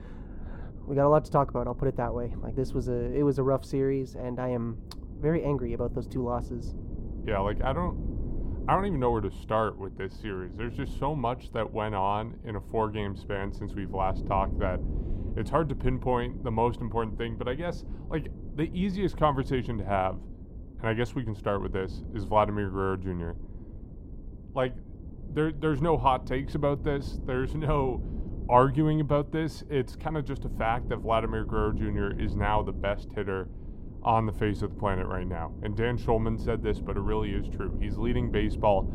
we got a lot to talk about. I'll put it that way. Like this was a it was a rough series, and I am very angry about those two losses. Yeah, like I don't, I don't even know where to start with this series. There's just so much that went on in a four game span since we've last talked that it's hard to pinpoint the most important thing. But I guess like the easiest conversation to have, and I guess we can start with this, is Vladimir Guerrero Jr. Like, there, there's no hot takes about this. There's no arguing about this. It's kind of just a fact that Vladimir Guerrero Jr. is now the best hitter on the face of the planet right now. And Dan Schulman said this, but it really is true. He's leading baseball